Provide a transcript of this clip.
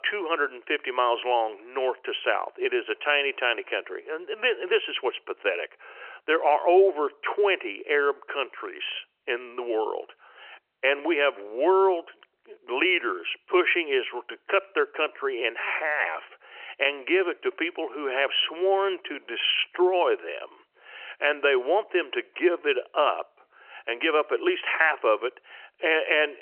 250 miles long north to south. It is a tiny, tiny country. And, th- and this is what's pathetic. There are over 20 Arab countries in the world. And we have world leaders pushing Israel to cut their country in half and give it to people who have sworn to destroy them and they want them to give it up and give up at least half of it and, and